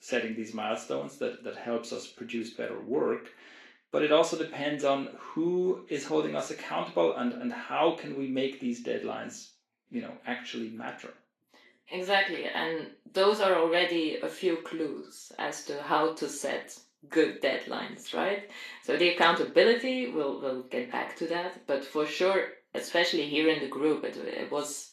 setting these milestones that, that helps us produce better work. But it also depends on who is holding us accountable and, and how can we make these deadlines, you know, actually matter exactly and those are already a few clues as to how to set good deadlines right so the accountability we'll will get back to that but for sure especially here in the group it, it was